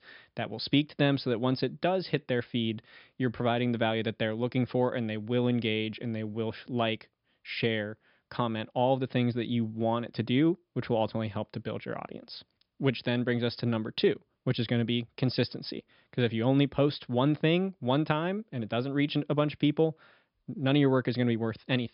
that will speak to them so that once it does hit their feed, you're providing the value that they're looking for and they will engage and they will sh- like, share, comment, all of the things that you want it to do, which will ultimately help to build your audience. Which then brings us to number two. Which is going to be consistency. Because if you only post one thing one time and it doesn't reach a bunch of people, None of your work is going to be worth